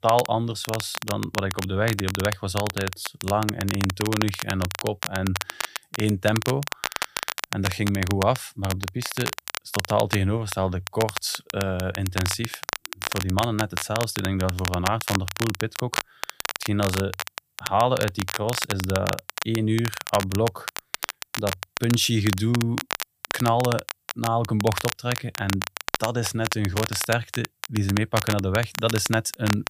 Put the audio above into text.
anders was dan wat ik op de weg deed. Op de weg was altijd lang en eentonig en op kop en één tempo. En dat ging mij goed af. Maar op de piste. Het is totaal tegenovergestelde, kort, uh, intensief. Voor die mannen net hetzelfde. Ik denk dat voor Van Aert van der Poel Pitcock, Hetgeen dat ze halen uit die cross, is dat één uur af blok dat punchy gedoe knallen na elke bocht optrekken. En dat is net hun grote sterkte die ze meepakken naar de weg. Dat is net een